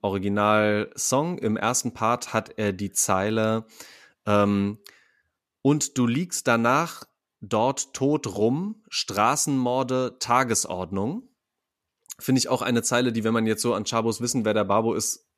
Original-Song, im ersten Part hat er die Zeile ähm, und du liegst danach dort tot rum, Straßenmorde, Tagesordnung. Finde ich auch eine Zeile, die, wenn man jetzt so an Chabos wissen, wer der Babo ist